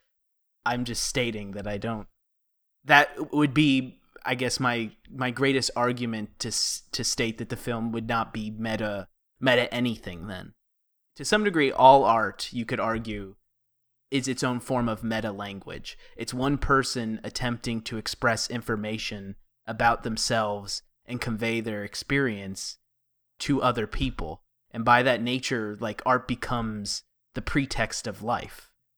i'm just stating that i don't that would be i guess my my greatest argument to, to state that the film would not be meta meta anything then. to some degree all art you could argue is its own form of meta language it's one person attempting to express information about themselves and convey their experience to other people and by that nature like art becomes the pretext of life